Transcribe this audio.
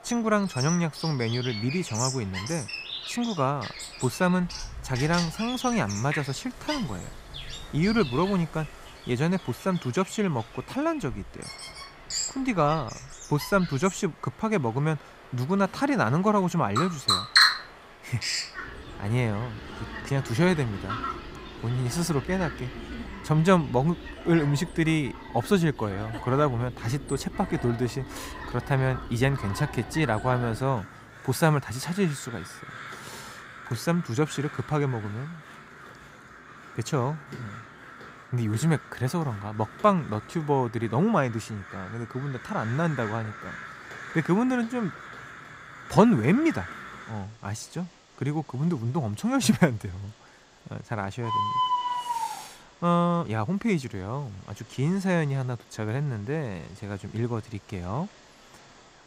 친구랑 저녁 약속 메뉴를 미리 정하고 있는데, 친구가 보쌈은 자기랑 상성이 안 맞아서 싫다는 거예요. 이유를 물어보니까 예전에 보쌈 두 접시를 먹고 탈난 적이 있대요. 쿤디가 보쌈 두 접시 급하게 먹으면 누구나 탈이 나는 거라고 좀 알려주세요. 아니에요. 그냥 두셔야 됩니다. 본인이 스스로 깨닫게. 점점 먹을 음식들이 없어질 거예요. 그러다 보면 다시 또 챗바퀴 돌듯이, 그렇다면 이젠 괜찮겠지라고 하면서 보쌈을 다시 찾으실 수가 있어요. 보쌈 두 접시를 급하게 먹으면. 그쵸. 그렇죠? 근데 요즘에 그래서 그런가? 먹방 너튜버들이 너무 많이 드시니까. 근데 그분들 탈안 난다고 하니까. 근데 그분들은 좀번 외입니다. 어, 아시죠? 그리고 그분도 운동 엄청 열심히 한대요. 잘 아셔야 됩니다. 어, 야, 홈페이지로요. 아주 긴 사연이 하나 도착을 했는데, 제가 좀 읽어 드릴게요.